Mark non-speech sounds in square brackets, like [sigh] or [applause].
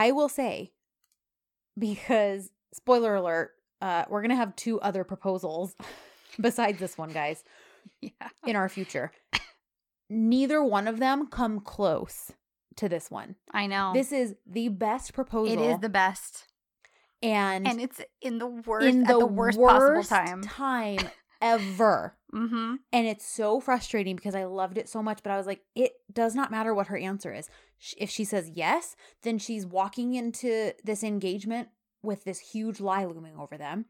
I will say because spoiler alert uh we're gonna have two other proposals [laughs] besides this one guys, yeah. in our future. [laughs] Neither one of them come close to this one. I know. This is the best proposal. It is the best. And, and it's in the worst in at the, the worst, worst possible time, time ever. [laughs] mm-hmm. And it's so frustrating because I loved it so much, but I was like it does not matter what her answer is. If she says yes, then she's walking into this engagement with this huge lie looming over them.